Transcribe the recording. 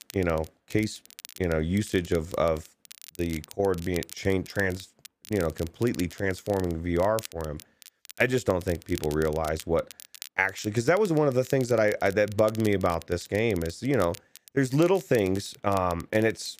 you know case you know usage of of the cord being chain trans you know completely transforming vr for him i just don't think people realize what actually because that was one of the things that I, I that bugged me about this game is you know there's little things um and it's